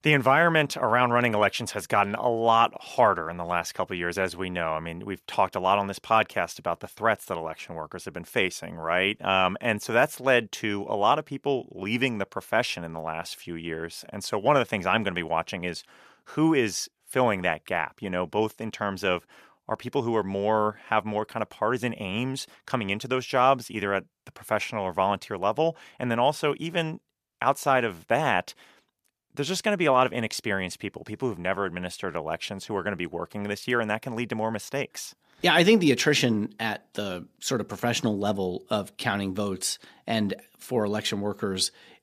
The environment around running elections has gotten a lot harder in the last couple of years, as we know. I mean, we've talked a lot on this podcast about the threats that election workers have been facing, right? Um, and so that's led to a lot of people leaving the profession in the last few years. And so one of the things I'm going to be watching is who is filling that gap, you know, both in terms of are people who are more have more kind of partisan aims coming into those jobs, either at the professional or volunteer level, and then also even outside of that. There's just going to be a lot of inexperienced people, people who've never administered elections who are going to be working this year and that can lead to more mistakes. Yeah, I think the attrition at the sort of professional level of counting votes and for election workers